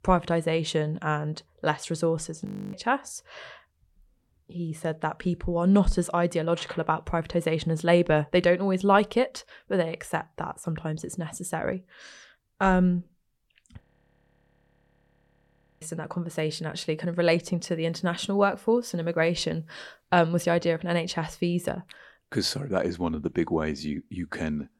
privatisation and less resources in NHS. He said that people are not as ideological about privatisation as labour. They don't always like it, but they accept that sometimes it's necessary. Um, raised in that conversation, actually, kind of relating to the international workforce and immigration, um, was the idea of an NHS visa. Because, sorry, that is one of the big ways you you can